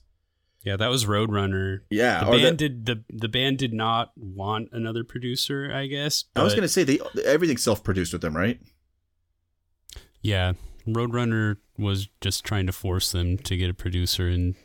Yeah, that was Roadrunner. Yeah, the or band that, did the, the band did not want another producer. I guess I was going to say they everything self produced with them, right? Yeah. Roadrunner was just trying to force them to get a producer, and